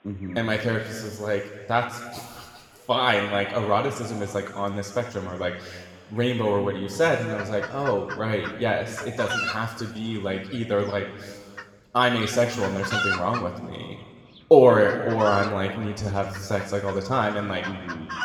And my therapist is like, that's fine. Like eroticism is like on the spectrum or like rainbow or what you said. And I was like, oh right, yes, it doesn't have to be like either like I'm asexual and there's something wrong with me, or or I'm like need to have sex like all the time and like. Mm-hmm.